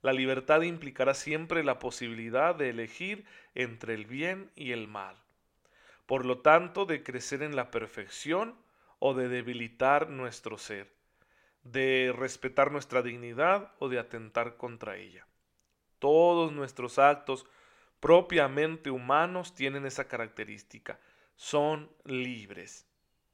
la libertad implicará siempre la posibilidad de elegir entre el bien y el mal, por lo tanto de crecer en la perfección o de debilitar nuestro ser, de respetar nuestra dignidad o de atentar contra ella. Todos nuestros actos propiamente humanos tienen esa característica, son libres.